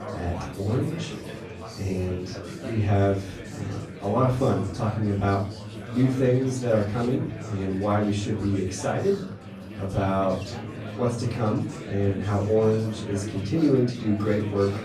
at Orange. And we have uh, a lot of fun talking about new things that are coming and why we should be excited about what's to come and how Orange is continuing to do great work